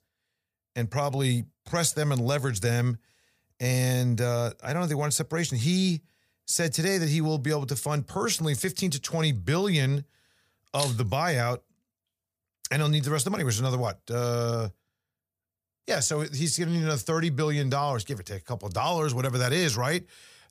and probably press them and leverage them and uh, i don't know if they want a separation he said today that he will be able to fund personally 15 to 20 billion of the buyout and he'll need the rest of the money which is another what uh, yeah so he's going to you need another know, $30 billion give or take a couple of dollars whatever that is right